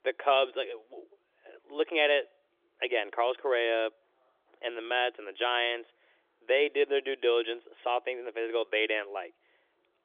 the Cubs, like looking at it again, Carlos Correa and the Mets and the Giants, they did their due diligence, saw things in the physical they didn't like.